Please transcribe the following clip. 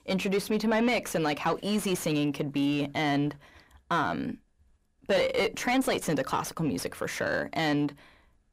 introduced me to my mix and like how easy singing could be. And um, but it, it translates into classical music for sure. And